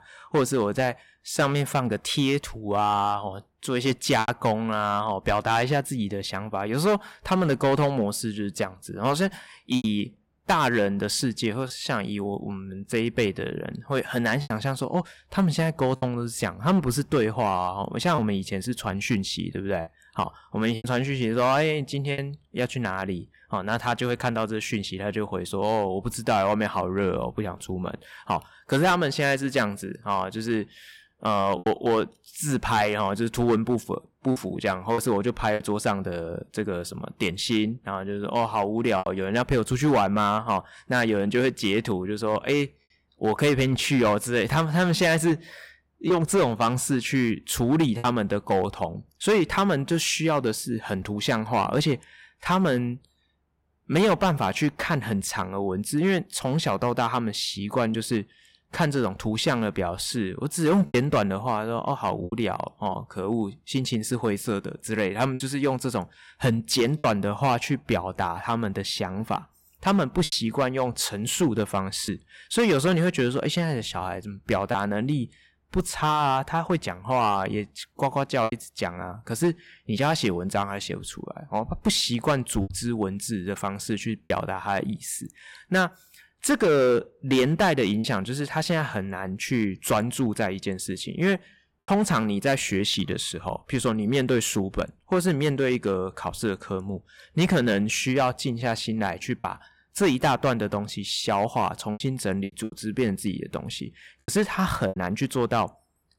，或者是我在上面放个贴图啊，哦，做一些加工啊，哦，表达一下自己的想法。有时候他们的沟通模式就是这样子。然、哦、后，所以,以大人的世界或是像以我我们这一辈的人，会很难想象说，哦，他们现在沟通都是这样，他们不是对话啊，哦、像我们以前是传讯息，对不对？好，我们以前传讯息说，哎、欸，今天要去哪里？好、哦，那他就会看到这讯息，他就回说，哦，我不知道，外面好热哦，我不想出门。好，可是他们现在是这样子啊、哦，就是，呃，我我自拍哈、哦，就是图文不符不符这样，或者是我就拍桌上的这个什么点心，然后就是哦，好无聊，有人要陪我出去玩吗？哈、哦，那有人就会截图，就说，哎、欸，我可以陪你去哦之类。他们他们现在是。用这种方式去处理他们的沟通，所以他们就需要的是很图像化，而且他们没有办法去看很长的文字，因为从小到大他们习惯就是看这种图像的表示。我只用简短的话说：“哦，好无聊哦，可恶，心情是灰色的”之类的。他们就是用这种很简短的话去表达他们的想法，他们不习惯用陈述的方式，所以有时候你会觉得说：“哎、欸，现在的小孩子表达能力。”不差啊，他会讲话，啊，也呱呱叫，一直讲啊。可是你叫他写文章，他写不出来哦。他不习惯组织文字的方式去表达他的意思。那这个年代的影响，就是他现在很难去专注在一件事情，因为通常你在学习的时候，譬如说你面对书本，或者是你面对一个考试的科目，你可能需要静下心来去把。这一大段的东西消化、重新整理、组织，变成自己的东西。可是他很难去做到。